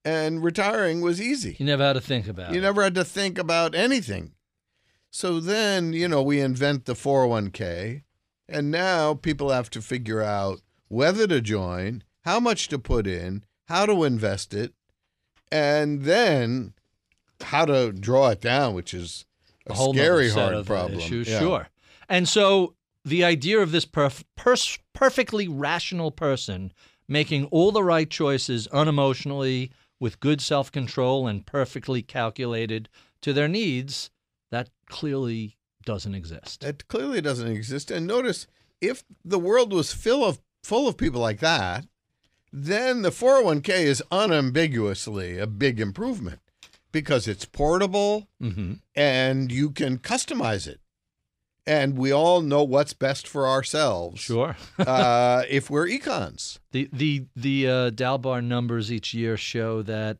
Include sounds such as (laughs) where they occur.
And retiring was easy. You never had to think about you it. You never had to think about anything. So then, you know, we invent the 401k. And now people have to figure out whether to join, how much to put in, how to invest it, and then how to draw it down, which is a, a whole scary hard problem. Yeah. Sure. And so. The idea of this perf- per- perfectly rational person making all the right choices unemotionally, with good self control, and perfectly calculated to their needs, that clearly doesn't exist. It clearly doesn't exist. And notice if the world was fill of full of people like that, then the 401k is unambiguously a big improvement because it's portable mm-hmm. and you can customize it. And we all know what's best for ourselves. Sure, (laughs) uh, if we're econs. The the the uh, Dalbar numbers each year show that